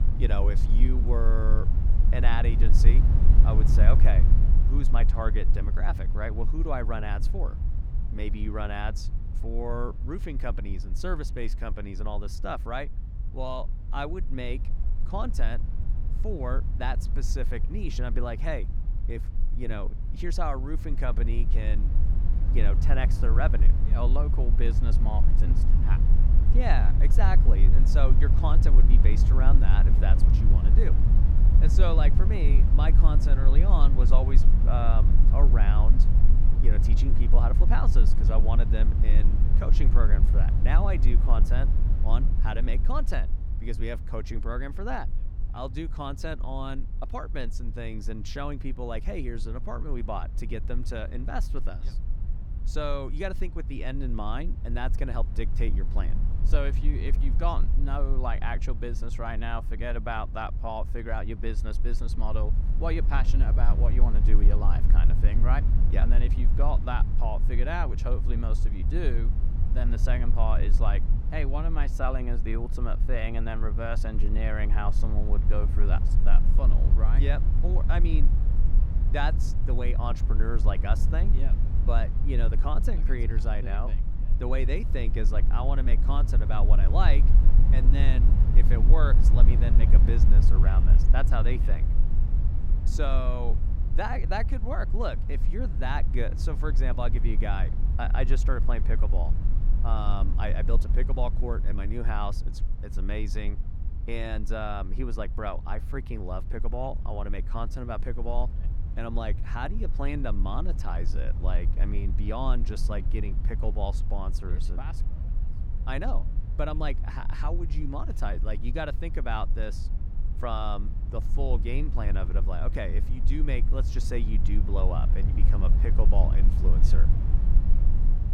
you know, if you were an ad agency, I would say, okay, who's my target demographic, right? Well, who do I run ads for? Maybe you run ads for roofing companies and service based companies and all this stuff, right? Well, I would make content for that specific niche. And I'd be like, hey, if, you know, here's how a roofing company can, you know, 10X their revenue. Yeah, a local business marketing staff. Yeah, exactly. And so your content would be based around that if that's what you want to do. And so like for me, my content early on was always um, around, you know, teaching people how to flip houses because I wanted them in coaching programs for that. Now I do content on how to make content because we have coaching program for that. Yep. I'll do content on apartments and things and showing people like, hey, here's an apartment we bought to get them to invest with us. Yep. So you got to think with the end in mind and that's gonna help dictate your plan. So if you if you've got no like actual business right now, forget about that part, figure out your business, business model, what you're passionate about, what you want to do with your life, kind of thing, right? Yeah. And then if you've got that part figured out, which hopefully most of you do, then the second part is like Hey, what am I selling as the ultimate thing, and then reverse engineering how someone would go through that that funnel, right? Yep. Or, I mean, that's the way entrepreneurs like us think. Yeah. But you know, the content okay, creators I know, yeah, the yeah, way yeah. they think is like, I want to make content about what I like, what I and then if it works, let me then make a business around yeah, yeah, this. Yeah, that's yeah, how they yeah, think. It's, yeah, it's so that that could work. Look, if you're that good, so for example, I'll give you a guy. I, I just started playing pickleball. Um, I, I built a pickleball court in my new house. It's it's amazing. And um, he was like, Bro, I freaking love pickleball. I want to make content about pickleball. Okay. And I'm like, How do you plan to monetize it? Like, I mean, beyond just like getting pickleball sponsors. It's and... fast growing that sport I know. Sport but I'm like, How would you monetize? Like, you got to think about this from the full game plan of it of like, okay, if you do make, let's just say you do blow up and you become a pickleball influencer. Yeah, yeah, yeah.